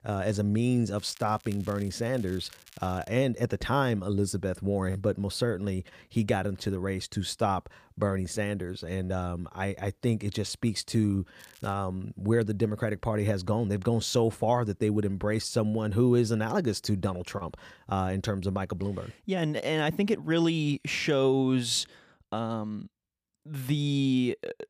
as a means of stopping Bernie Sanders uh, and at the time Elizabeth Warren, but most certainly he got into the race to stop Bernie Sanders. And um, I, I think it just speaks to um, where the Democratic Party has gone. They've gone so far that they would embrace someone who is analogous to Donald Trump uh, in terms of Michael Bloomberg. Yeah. And, and I think it really shows. Um the